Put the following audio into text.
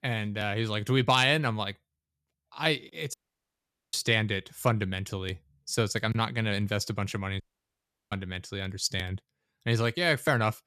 and uh, he's like, "Do we buy it?" And I'm like, "I, it's understand it fundamentally. So it's like I'm not going to invest a bunch of money in fundamentally understand." And he's like, yeah, fair enough.